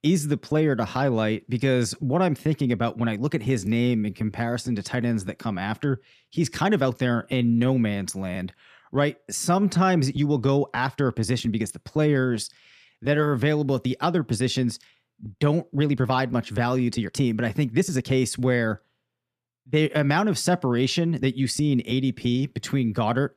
is the player to highlight because what I'm thinking about when I look at his name in comparison to tight ends that come after, he's kind of out there in no man's land, right? Sometimes you will go after a position because the players that are available at the other positions don't really provide much value to your team. But I think this is a case where the amount of separation that you see in adp between goddard